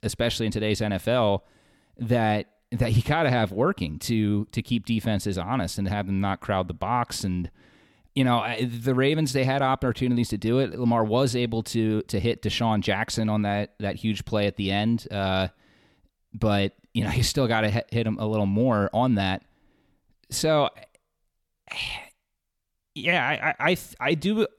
especially in today's NFL that that he gotta have working to to keep defenses honest and to have them not crowd the box and you know the Ravens they had opportunities to do it Lamar was able to to hit Deshaun Jackson on that that huge play at the end uh, but you know he still got to hit him a little more on that so yeah I I I do